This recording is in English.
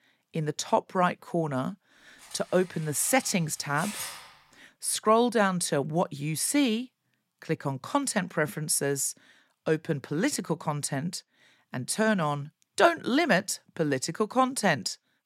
in the top right corner to open the settings tab, scroll down to what you see. Click on content preferences, open political content, and turn on don't limit political content.